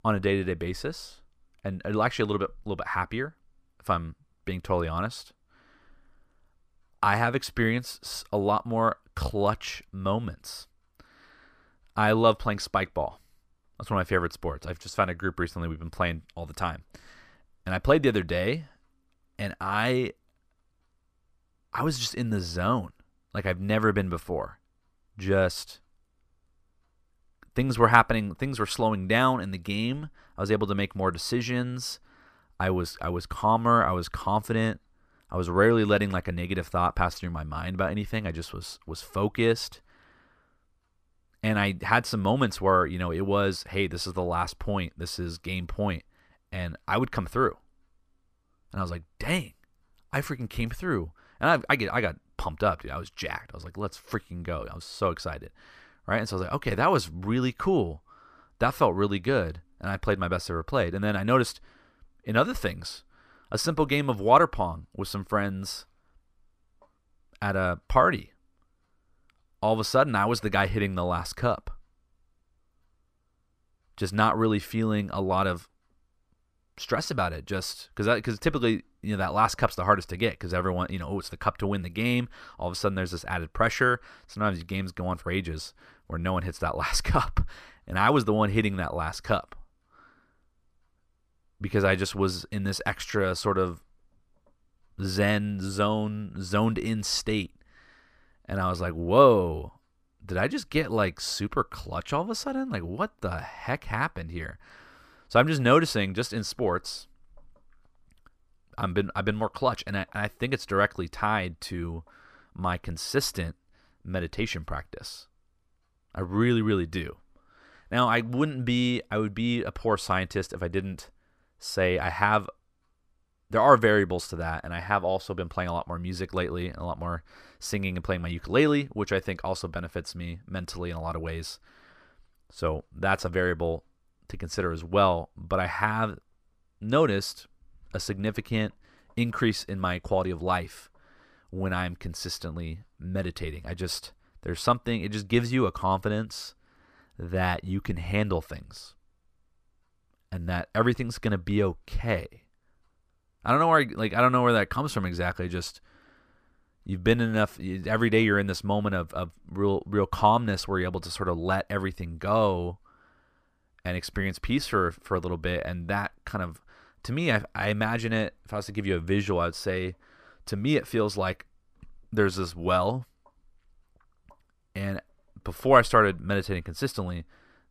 on a day-to-day basis, and actually a little bit, a little bit happier, if I'm being totally honest, I have experienced a lot more clutch moments. I love playing spike ball; that's one of my favorite sports. I've just found a group recently we've been playing all the time, and I played the other day, and I, I was just in the zone like I've never been before just things were happening things were slowing down in the game i was able to make more decisions i was i was calmer i was confident i was rarely letting like a negative thought pass through my mind about anything i just was was focused and i had some moments where you know it was hey this is the last point this is game point and i would come through and i was like dang i freaking came through and i i get i got pumped up dude i was jacked i was like let's freaking go i was so excited right and so i was like okay that was really cool that felt really good and i played my best I ever played and then i noticed in other things a simple game of water pong with some friends at a party all of a sudden i was the guy hitting the last cup just not really feeling a lot of stress about it just cuz that cuz typically you know that last cup's the hardest to get cuz everyone you know oh, it's the cup to win the game all of a sudden there's this added pressure sometimes games go on for ages where no one hits that last cup and I was the one hitting that last cup because I just was in this extra sort of zen zone zoned in state and I was like whoa did i just get like super clutch all of a sudden like what the heck happened here so I'm just noticing, just in sports, I've been I've been more clutch, and I, and I think it's directly tied to my consistent meditation practice. I really, really do. Now I wouldn't be I would be a poor scientist if I didn't say I have. There are variables to that, and I have also been playing a lot more music lately, and a lot more singing and playing my ukulele, which I think also benefits me mentally in a lot of ways. So that's a variable to consider as well but i have noticed a significant increase in my quality of life when i'm consistently meditating i just there's something it just gives you a confidence that you can handle things and that everything's going to be okay i don't know where I, like i don't know where that comes from exactly just you've been in enough every day you're in this moment of of real real calmness where you're able to sort of let everything go and experience peace for, for a little bit and that kind of to me I, I imagine it if I was to give you a visual I would say to me it feels like there's this well and before I started meditating consistently